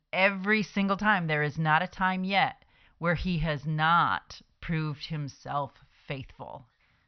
every single time, there is not a time yet where He has not proved Himself faithful.